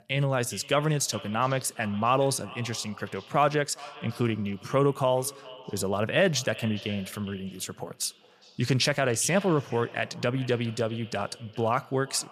analyzes governance, tokenomics, and models of interesting crypto projects, including new protocols. There's a lot of edge that can be gained from reading these reports. You can check out a sample report at